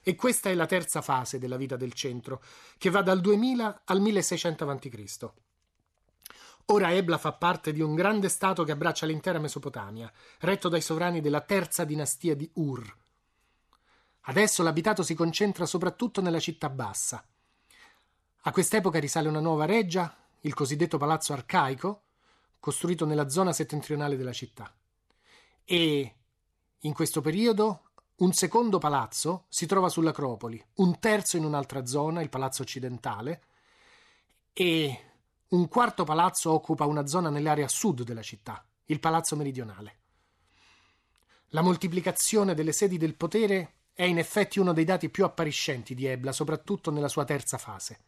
E questa è la terza fase della vita del centro, che va dal 2000 al 1600 a.C. Ora Ebla fa parte di un grande stato che abbraccia l'intera Mesopotamia, retto dai sovrani della terza dinastia di Ur. Adesso l'abitato si concentra soprattutto nella città bassa. A quest'epoca risale una nuova reggia, il cosiddetto palazzo arcaico, costruito nella zona settentrionale della città. E in questo periodo un secondo palazzo si trova sull'acropoli, un terzo in un'altra zona, il palazzo occidentale, e. Un quarto palazzo occupa una zona nell'area sud della città, il palazzo meridionale. La moltiplicazione delle sedi del potere è in effetti uno dei dati più appariscenti di Ebla, soprattutto nella sua terza fase.